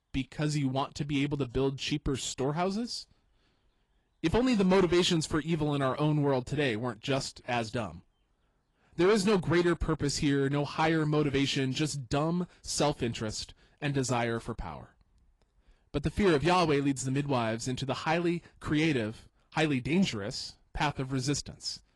because you want to be able to build cheaper storehouses? If only the motivations for evil in our own world today weren't just as dumb. There is no greater purpose here, no higher motivation, just dumb self interest and desire for power. But the fear of Yahweh leads the midwives into the highly creative, Highly dangerous path of resistance.